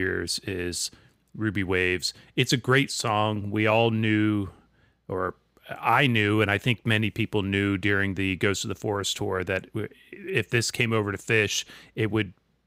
Is Ruby Waves? It's a great song. We all knew, or I knew, and I think many people knew during the Ghost of the Forest" tour that if this came over to Fish, it would